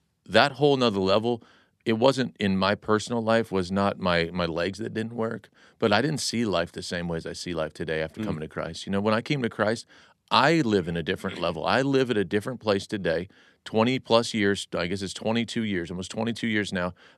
that whole nother level. It wasn't in my personal life, was not my my legs that didn't work. But I didn't see life the same way as I see life today after mm-hmm. coming to Christ. You know, when I came to Christ, I live in a different level, I live at a different place today. Twenty plus years. I guess it's twenty-two years. Almost twenty-two years now